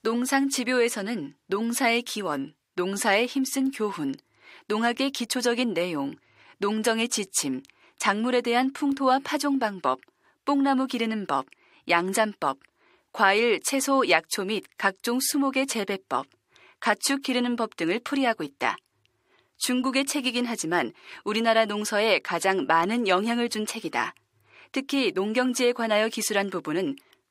농상지묘에서는 농사의 기원, 농사의 힘쓴 교훈, 농학의 기초적인 내용, 농정의 지침, 작물에 대한 풍토와 파종 방법, 뽕나무 기르는 법, 양잠법, 과일, 채소, 약초 및 각종 수목의 재배법, 가축 기르는 법 등을 풀이하고 있다. 중국의 책이긴 하지만 우리나라 농서에 가장 많은 영향을 준 책이다. 특히 농경지에 관하여 기술한 부분은